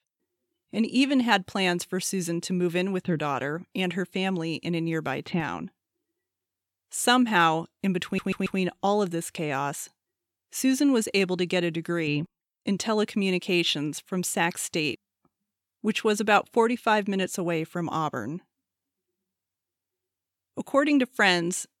and even had plans for Susan to move in with her daughter and her family in a nearby town. Somehow, in between all of this chaos, Susan was able to get a degree in telecommunications from Sac State, which was about 45 minutes away from Auburn. According to friends,